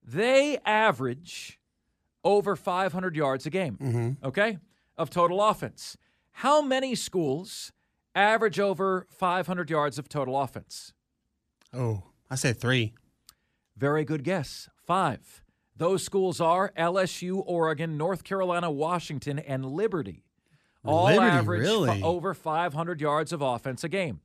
they average over 500 yards a game mm-hmm. okay of total offense how many schools average over 500 yards of total offense oh i said 3 very good guess 5 those schools are lsu oregon north carolina washington and liberty all Liberty, average really? for over 500 yards of offense a game.